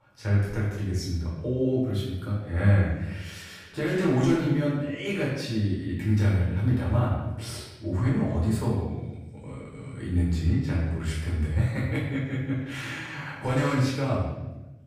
잘 부탁드리겠습니다. 오, 그러십니까? 예. 네. 제가 이제 오전이면 매일같이 등장을 합니다만, 오후에는 어디서 어, 있는지 잘 모르실 텐데. 권혜원 씨가,